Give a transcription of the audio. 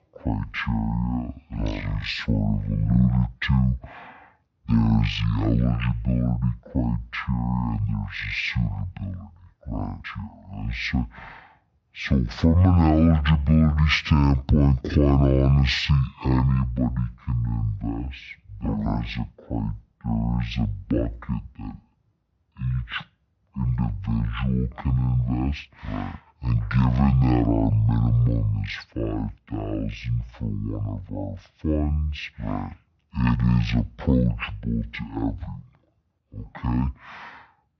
criteria, Got as it. you sort of alluded yeah. to. There is the eligibility criteria, and there's a the suitability criteria. Right. So, from an eligibility standpoint, quite honestly, anybody can invest. There okay. is a cri- there is a bucket that each individual can invest right. and given that our minimum is 5000 for one of our funds right. it is approachable to everyone okay